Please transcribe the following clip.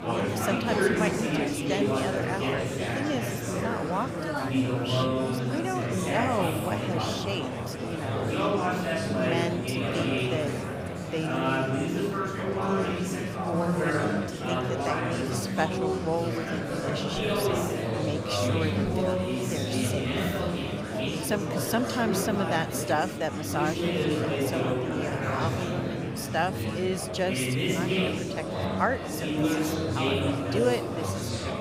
Be, sometimes you might need to extend the other effort. The thing is is we've not walked in our neighbor's shoes. I don't know what has shaped, you know men to think that they need you know, or women to think that they need a special role within relationships that make sure that they're they're safe. Because some, sometimes some of that stuff, that misogyny and some of the um, alpha women stuff is just, I'm going to protect my heart. So this is how I'm going to do it. This is